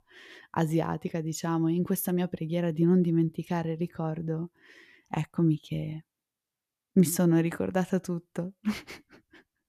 asiatica, diciamo. E in questa mia preghiera di non dimenticare il ricordo, eccomi che mi sono ricordata tutto.